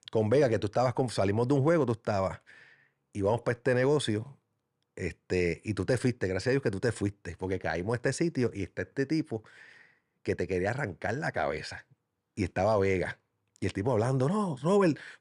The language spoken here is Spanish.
con Vega, que tú estabas con, salimos de un juego, tú estabas, y vamos para este negocio, este, y tú te fuiste, gracias a Dios que tú te fuiste, porque caímos a este sitio, y está este tipo, que te quería arrancar la cabeza, y estaba Vega, y el tipo hablando, no,